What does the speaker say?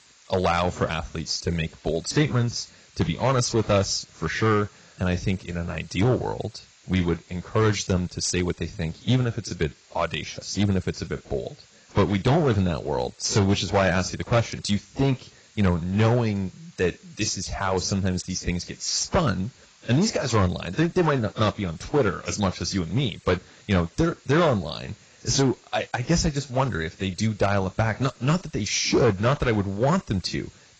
allow for athletes to make bold statements to be honest with us for sure and i think in an ideal world we would encourage them to say what they think even if it's a bit audacious even if it's a bit bold but we don't live in that world so which is why i asked you the question do you think you know knowing that this is how sometimes these things get spun and these guys are online they, they might not be on twitter as much as you and me but you know they're, they're online so I, I guess i just wonder if they do dial it back not, not that they should not that i would want them to